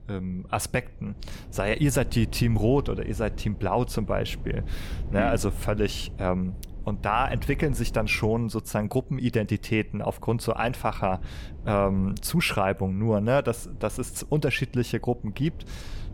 Aspekten. Sei ja, ihr seid die Team Rot oder ihr seid Team Blau zum Beispiel. Ne? Mhm. Also völlig... Ähm, und da entwickeln sich dann schon sozusagen Gruppenidentitäten aufgrund so einfacher ähm, Zuschreibung nur, ne? dass, dass es unterschiedliche Gruppen gibt